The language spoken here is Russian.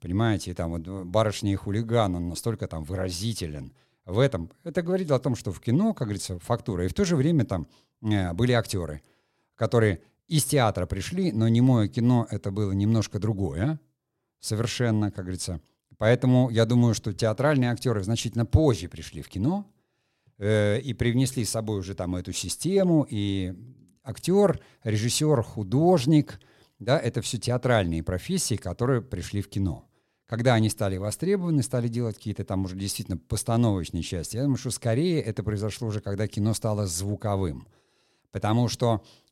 понимаете. там вот «Барышня и хулиган», он настолько там выразителен в этом. Это говорит о том, что в кино, как говорится, фактура. И в то же время там э, были актеры которые из театра пришли, но не мое кино, это было немножко другое, совершенно, как говорится, поэтому я думаю, что театральные актеры значительно позже пришли в кино э, и привнесли с собой уже там эту систему и актер, режиссер, художник, да, это все театральные профессии, которые пришли в кино. Когда они стали востребованы, стали делать какие-то там уже действительно постановочные части, я думаю, что скорее это произошло уже, когда кино стало звуковым, потому что